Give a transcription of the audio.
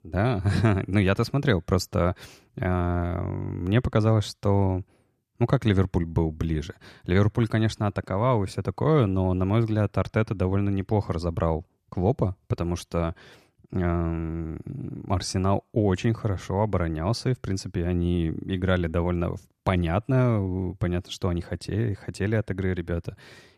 Да. Ну, я-то смотрел. Просто мне показалось, что. Ну, как Ливерпуль был ближе. Ливерпуль, конечно, атаковал и все такое, но на мой взгляд Артета довольно неплохо разобрал Клопа, потому что. Арсенал очень хорошо оборонялся, и, в принципе, они играли довольно понятно. Понятно, что они хотели, хотели от игры, ребята.